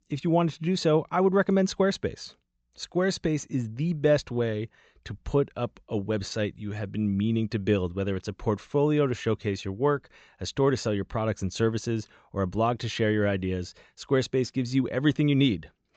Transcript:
If you wanted to do so, I would recommend Squarespace. Squarespace is the best way to put up a website you have been meaning to build whether it's a portfolio to showcase your work a store to sell your products and services or a blog to share your ideas Squarespace gives you everything you need